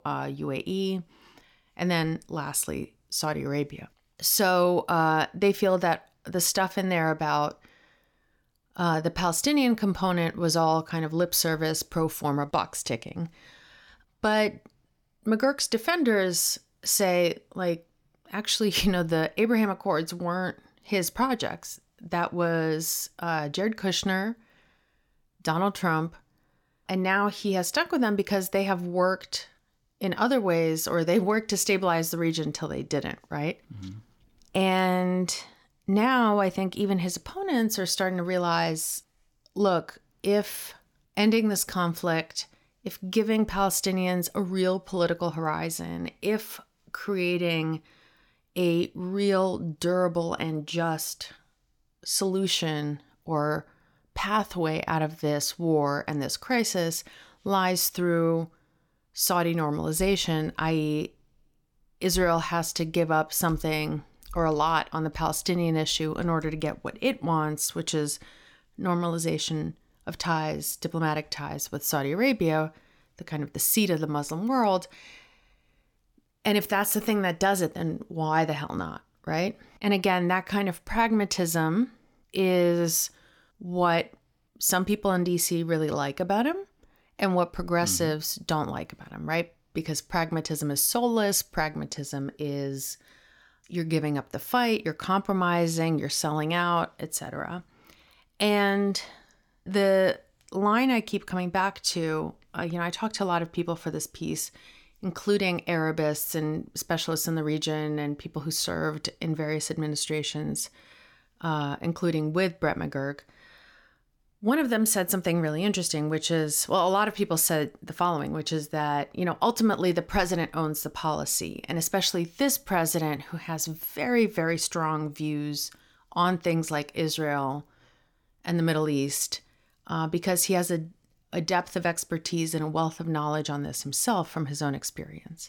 uh, uae and then lastly saudi arabia so uh, they feel that the stuff in there about uh, the Palestinian component was all kind of lip service, pro forma, box ticking. But McGurk's defenders say, like, actually, you know, the Abraham Accords weren't his projects. That was uh, Jared Kushner, Donald Trump, and now he has stuck with them because they have worked in other ways or they worked to stabilize the region until they didn't, right? Mm-hmm. And. Now, I think even his opponents are starting to realize look, if ending this conflict, if giving Palestinians a real political horizon, if creating a real, durable, and just solution or pathway out of this war and this crisis lies through Saudi normalization, i.e., Israel has to give up something. Or a lot on the Palestinian issue in order to get what it wants, which is normalization of ties, diplomatic ties with Saudi Arabia, the kind of the seat of the Muslim world. And if that's the thing that does it, then why the hell not, right? And again, that kind of pragmatism is what some people in DC really like about him and what progressives mm-hmm. don't like about him, right? Because pragmatism is soulless, pragmatism is you're giving up the fight you're compromising you're selling out etc and the line i keep coming back to uh, you know i talked to a lot of people for this piece including arabists and specialists in the region and people who served in various administrations uh, including with brett mcgurk one of them said something really interesting, which is, well, a lot of people said the following, which is that, you know, ultimately the president owns the policy, and especially this president who has very, very strong views on things like Israel and the Middle East, uh, because he has a, a depth of expertise and a wealth of knowledge on this himself from his own